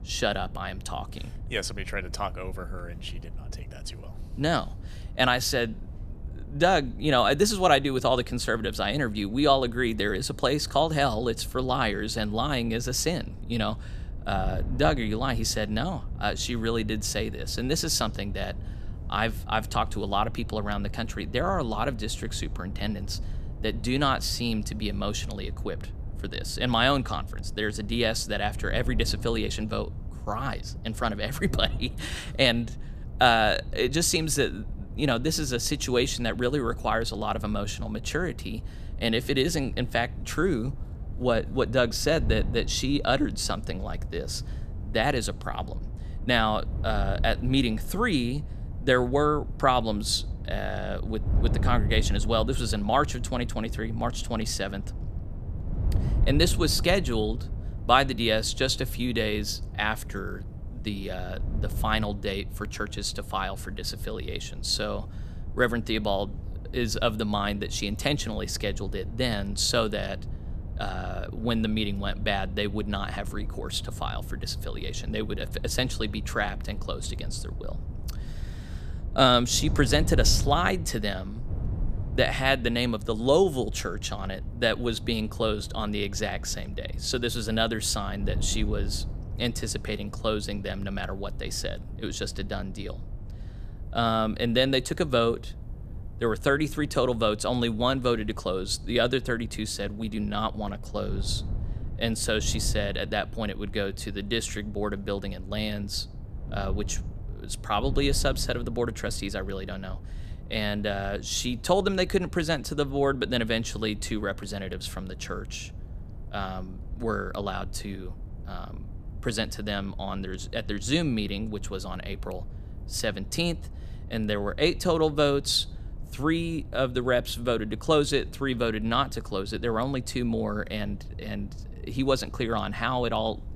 Shut up, I am talking. Yeah, somebody tried to talk over her and she did not take that too well. No. And I said, Doug, you know, this is what I do with all the conservatives I interview. We all agree there is a place called hell. It's for liars, and lying is a sin. You know, uh, Doug, are you lying? He said no. Uh, she really did say this, and this is something that I've I've talked to a lot of people around the country. There are a lot of district superintendents that do not seem to be emotionally equipped for this. In my own conference, there's a DS that after every disaffiliation vote cries in front of everybody, and. Uh, it just seems that you know this is a situation that really requires a lot of emotional maturity. And if it isn't in, in fact true, what what Doug said that that she uttered something like this, that is a problem. Now, uh, at meeting three, there were problems uh, with with the congregation as well. This was in March of 2023, March 27th, and this was scheduled by the DS just a few days after. The uh, the final date for churches to file for disaffiliation. So, Reverend Theobald is of the mind that she intentionally scheduled it then, so that uh, when the meeting went bad, they would not have recourse to file for disaffiliation. They would essentially be trapped and closed against their will. Um, she presented a slide to them that had the name of the Lovell Church on it that was being closed on the exact same day. So, this is another sign that she was. Anticipating closing them no matter what they said. It was just a done deal. Um, and then they took a vote. There were 33 total votes. Only one voted to close. The other 32 said, We do not want to close. And so she said at that point it would go to the District Board of Building and Lands, uh, which is probably a subset of the Board of Trustees. I really don't know. And uh, she told them they couldn't present to the board, but then eventually two representatives from the church um, were allowed to. Um, Present to them on their at their Zoom meeting, which was on April seventeenth, and there were eight total votes. Three of the reps voted to close it. Three voted not to close it. There were only two more, and and he wasn't clear on how it all